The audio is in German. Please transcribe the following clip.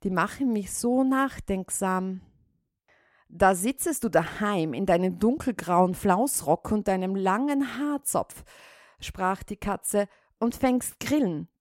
die machen mich so nachdenksam. Da sitzest du daheim in deinem dunkelgrauen Flausrock und deinem langen Haarzopf, sprach die Katze, und fängst grillen.